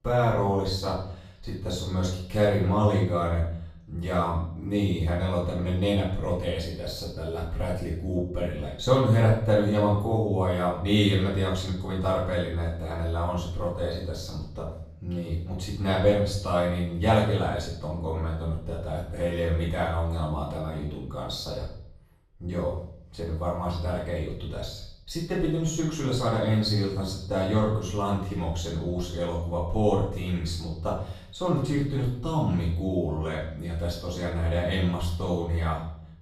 pääroolissa. Sitten tässä on myöskin Carrie Mulligan. Ja niin, hänellä on tämmönen nenäproteesi tässä tällä Bradley Cooperilla. Se on herättänyt hieman kohua ja niin, en mä tiedä onko se nyt kovin tarpeellinen, että hänellä on se proteesi tässä, mutta... Niin, mutta sitten nämä Bernsteinin jälkeläiset on kommentoinut tätä, että heillä ei ole mitään ongelmaa tämän jutun kanssa. Ja... Joo, sen on varmaan se tärkeä juttu tässä. Sitten piti nyt syksyllä saada ensi iltansa tämä Jorgus Landhimoksen uusi elokuva Poor Things, mutta se on nyt siirtynyt tammikuulle. Ja tässä tosiaan nähdään Emma ja